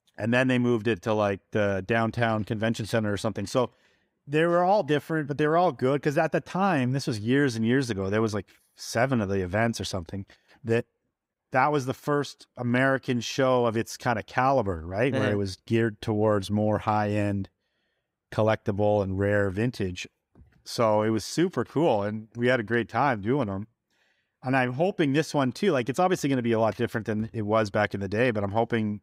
and then they moved it to like the downtown convention center or something so they were all different but they were all good cuz at the time this was years and years ago there was like seven of the events or something that that was the first american show of its kind of caliber right mm-hmm. where it was geared towards more high end collectible and rare vintage so it was super cool and we had a great time doing them and i'm hoping this one too like it's obviously going to be a lot different than it was back in the day but i'm hoping